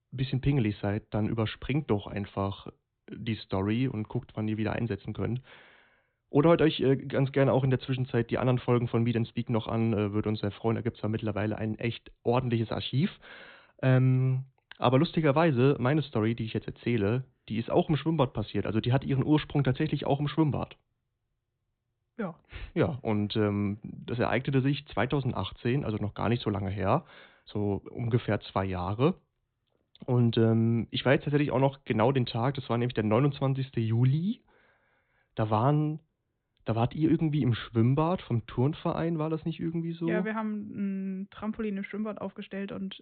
bisschen pingelig seid, dann überspringt doch einfach die Story und guckt, wann ihr wieder einsetzen könnt. Oder hört euch äh, ganz gerne auch in der Zwischenzeit die anderen Folgen von Meet and Speak noch an. Äh, würde uns sehr freuen. Da gibt es ja mittlerweile ein echt ordentliches Archiv. Ähm, aber lustigerweise, meine Story, die ich jetzt erzähle, die ist auch im Schwimmbad passiert. Also die hat ihren Ursprung tatsächlich auch im Schwimmbad. Ja. Ja, und ähm, das ereignete sich 2018, also noch gar nicht so lange her. So ungefähr zwei Jahre. Und ähm, ich weiß tatsächlich auch noch genau den Tag. Das war nämlich der 29. Juli. Da waren... Da wart ihr irgendwie im Schwimmbad vom Turnverein, war das nicht irgendwie so? Ja, wir haben ein Trampolin im Schwimmbad aufgestellt und